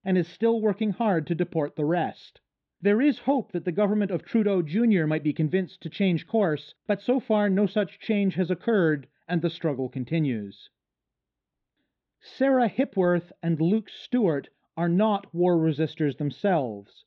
and is still working hard to deport the rest there is hope that the government of trudeau jr might be convinced to change course but so far no such change has occurred and the struggle continues sarah hipworth and luke stewart are not war resistors themselves